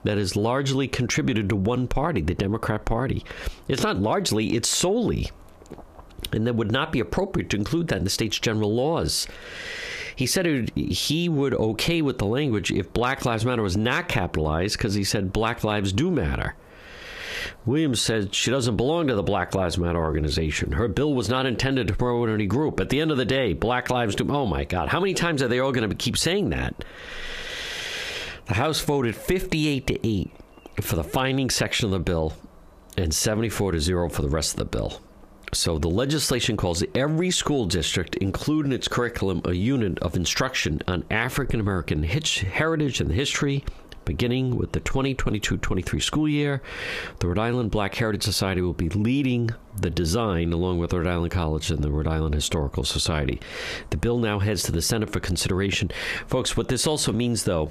that has largely contributed to one party, the Democrat Party. It's not largely, it's solely. And that would not be appropriate to include that in the state's general laws he said he would okay with the language if black lives matter was not capitalized because he said black lives do matter williams said she doesn't belong to the black lives matter organization her bill was not intended to promote any group at the end of the day black lives do oh my god how many times are they all going to keep saying that the house voted 58 to 8 for the finding section of the bill and 74 to 0 for the rest of the bill so the legislation calls every school district, include in its curriculum, a unit of instruction on African American heritage and history. Beginning with the 2022-23 20, school year, the Rhode Island Black Heritage Society will be leading the design, along with Rhode Island College and the Rhode Island Historical Society. The bill now heads to the Senate for consideration. Folks, what this also means, though,